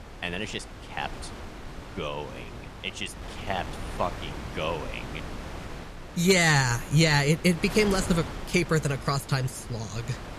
and then it just kept going it just kept fucking going yeah, yeah. It, it became less of a caper than a cross time slog.